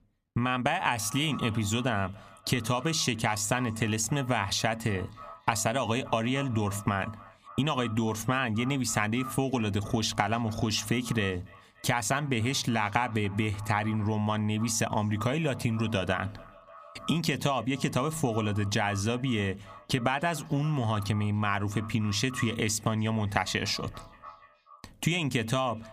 منبع اصلی این اپیزودم کتاب شکستن تلسم وحشت اثر آقای آریل دورفمن این آقای دورفمن یه نویسنده فوق العاده خوش و خوش فکره که اصلا بهش لقب بهترین رمان نویس آمریکای لاتین رو دادن این کتاب یک کتاب فوق العاده جذابیه که بعد از اون محاکمه معروف پینوشه توی اسپانیا منتشر شد توی این کتاب